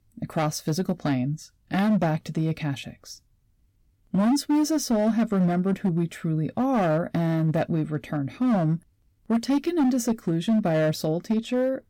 across physical planes and back to the akashics once we as a soul have remembered who we truly are and that we've returned home we're taken into seclusion by our soul teacher